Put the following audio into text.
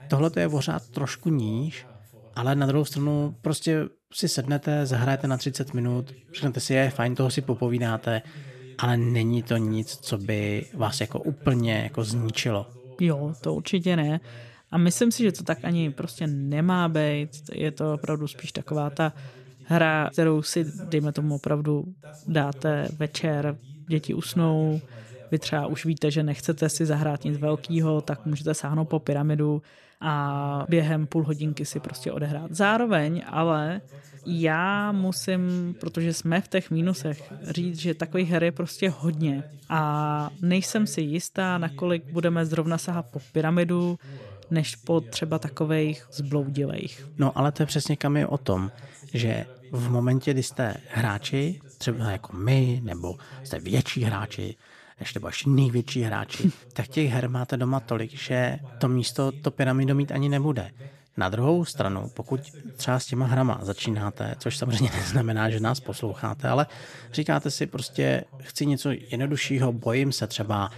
Tohle to je pořád trošku níž, ale na druhou stranu prostě si sednete, zahrajete na 30 minut, řeknete si, je fajn, toho si popovídáte, ale není to nic, co by vás jako úplně jako zničilo. Jo, to určitě ne. A myslím si, že to tak ani prostě nemá být. Je to opravdu spíš taková ta hra, kterou si, dejme tomu, opravdu dáte večer, děti usnou, vy třeba už víte, že nechcete si zahrát nic velkého, tak můžete sáhnout po pyramidu a během půl hodinky si prostě odehrát. Zároveň, ale já musím, protože jsme v těch mínusech, říct, že takových her je prostě hodně. A nejsem si jistá, nakolik budeme zrovna sahat po pyramidu, než po třeba takových zbloudilejích. No ale to je přesně kam je o tom, že v momentě, kdy jste hráči, třeba jako my, nebo jste větší hráči, ještě nebo až největší hráči, tak těch her máte doma tolik, že to místo to pyramidu mít ani nebude. Na druhou stranu, pokud třeba s těma hrama začínáte, což samozřejmě neznamená, že nás posloucháte, ale říkáte si prostě chci něco jednoduššího, bojím se třeba